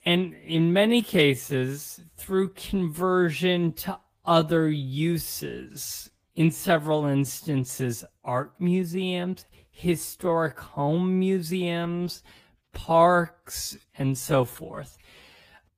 and in many cases through conversion to other uses, in several instances art museums, historic home museums, parks, and so forth.